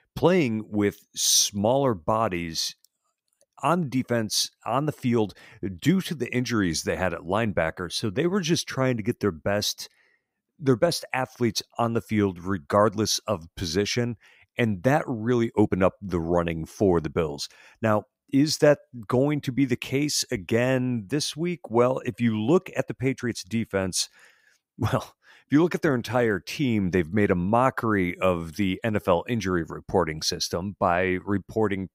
playing with smaller bodies on defense on the field due to the injuries they had at linebacker. So, they were just trying to get their best their best athletes on the field regardless of position, and that really opened up the running for the Bills. Now, is that going to be the case again this week? Well, if you look at the Patriots defense, well, if you look at their entire team, they've made a mockery of the NFL injury reporting system by reporting